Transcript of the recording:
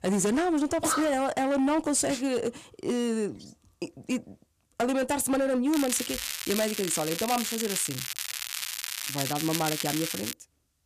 a dizer: Não, mas não está a perceber, ela, ela não consegue uh, e, e, e alimentar-se de maneira nenhuma. Não sei quê? E a médica disse: Olha, então vamos fazer assim: vai dar uma mamar aqui à minha frente